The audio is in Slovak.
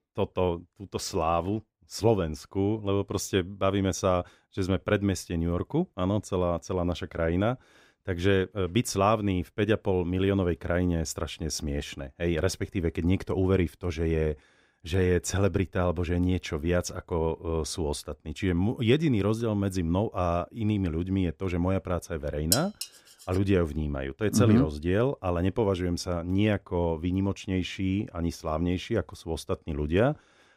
toto, túto slávu Slovensku, lebo proste bavíme sa, že sme predmeste New Yorku, áno, celá, celá naša krajina. Takže byť slávny v 5,5 miliónovej krajine je strašne smiešné. Hej, respektíve, keď niekto uverí v to, že je, že je celebrita alebo že je niečo viac ako sú ostatní. Čiže jediný rozdiel medzi mnou a inými ľuďmi je to, že moja práca je verejná. A ľudia ju vnímajú. To je celý mm-hmm. rozdiel, ale nepovažujem sa nieako výnimočnejší ani slávnejší ako sú ostatní ľudia.